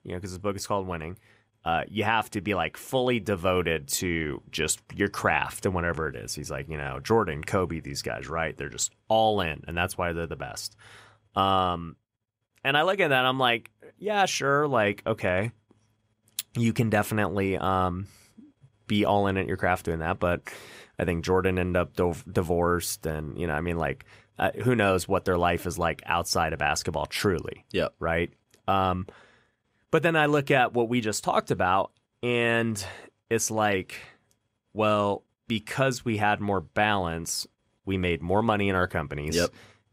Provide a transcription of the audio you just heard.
you know because this book is called winning uh, you have to be like fully devoted to just your craft and whatever it is he's like you know jordan kobe these guys right they're just all in and that's why they're the best um and i look at that and i'm like yeah sure like okay you can definitely um be all in at your craft doing that. But I think Jordan ended up do- divorced. And, you know, I mean, like, uh, who knows what their life is like outside of basketball, truly. Yeah. Right. Um, but then I look at what we just talked about, and it's like, well, because we had more balance, we made more money in our companies. Yep.